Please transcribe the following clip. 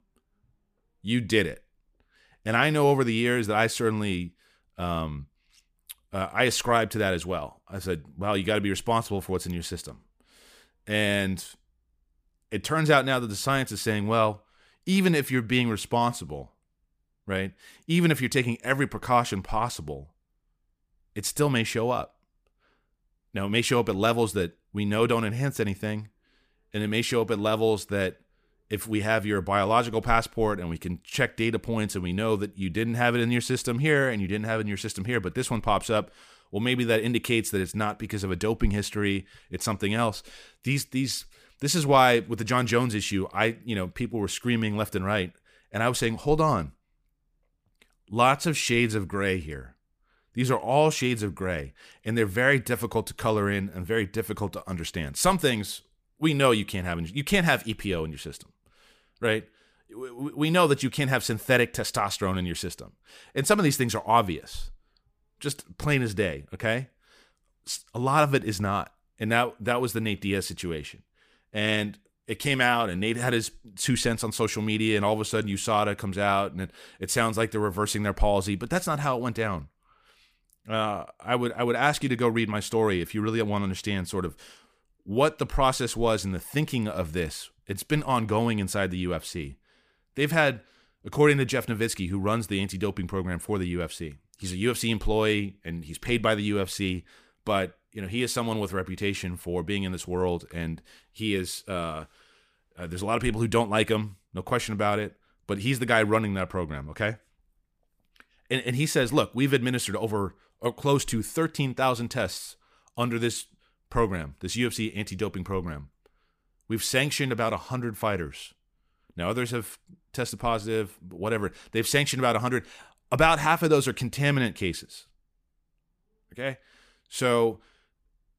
you did it. And I know over the years that I certainly um, uh, I ascribe to that as well. I said, well, you got to be responsible for what's in your system. And it turns out now that the science is saying, well, even if you're being responsible, right even if you're taking every precaution possible it still may show up now it may show up at levels that we know don't enhance anything and it may show up at levels that if we have your biological passport and we can check data points and we know that you didn't have it in your system here and you didn't have it in your system here but this one pops up well maybe that indicates that it's not because of a doping history it's something else these these this is why with the John Jones issue i you know people were screaming left and right and i was saying hold on lots of shades of gray here these are all shades of gray and they're very difficult to color in and very difficult to understand some things we know you can't have you can't have epo in your system right we know that you can't have synthetic testosterone in your system and some of these things are obvious just plain as day okay a lot of it is not and that that was the nate diaz situation and it came out, and Nate had his two cents on social media, and all of a sudden, Usada comes out, and it, it sounds like they're reversing their policy. But that's not how it went down. Uh, I would, I would ask you to go read my story if you really want to understand sort of what the process was and the thinking of this. It's been ongoing inside the UFC. They've had, according to Jeff Nowitzki, who runs the anti-doping program for the UFC, he's a UFC employee and he's paid by the UFC. But you know he is someone with a reputation for being in this world, and he is. Uh, uh, there's a lot of people who don't like him, no question about it. But he's the guy running that program, okay? And, and he says, "Look, we've administered over or close to thirteen thousand tests under this program, this UFC anti-doping program. We've sanctioned about hundred fighters. Now others have tested positive, but whatever. They've sanctioned about hundred. About half of those are contaminant cases. Okay." So